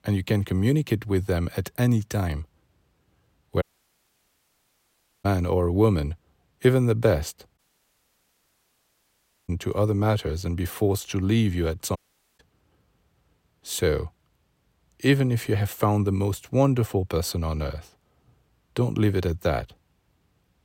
and you can communicate with them at any time. Whereas, man or a woman, even the best, attention to other matters and be forced to leave you at some So, even if you have found the most wonderful person on earth, don't leave it at that.